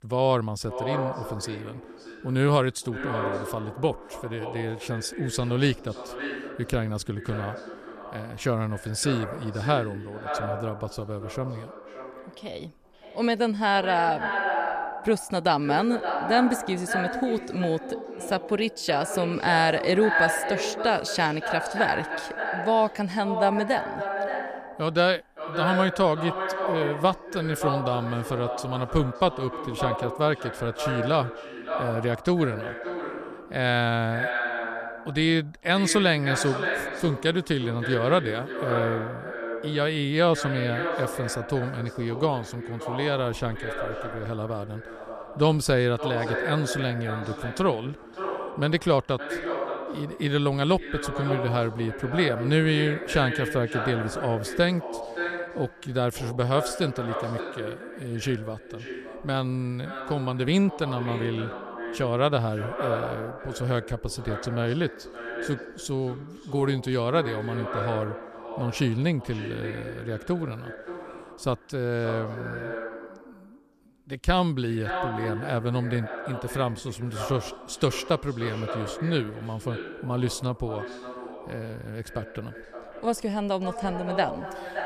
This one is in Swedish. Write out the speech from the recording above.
var man sätter in offensiven och nu har ett stort område fallit bort för det. Det känns osannolikt att Ukraina skulle kunna eh, köra en offensiv i det här området som har drabbats av översvämningar. Okej. Okay. Och med den här brustna äh, dammen, den beskrivs ju som ett hot mot Zaporizjzja som är Europas största kärnkraftverk. Vad kan hända med den? Ja, där, där har man ju tagit eh, vatten ifrån dammen som man har pumpat upp till kärnkraftverket för att kyla eh, reaktorerna. Eh, och det är än så länge så funkar det tydligen att göra det. Eh, IAEA som är FNs atomenergiorgan som kontrollerar kärnkraftverket över hela världen. De säger att läget än så länge är under kontroll. Men det är klart att i det långa loppet så kommer det här att bli ett problem. Nu är ju kärnkraftverket delvis avstängt och därför så behövs det inte lika mycket eh, kylvatten. Men kommande vinter när man vill köra det här eh, på så hög kapacitet som möjligt så, så går det inte att göra det om man inte har någon kylning till eh, reaktorerna. Så att eh, det kan bli ett problem även om det inte framstår som det största problemet just nu om man, får, om man lyssnar på eh, experterna. Och vad skulle hända om något hände med den?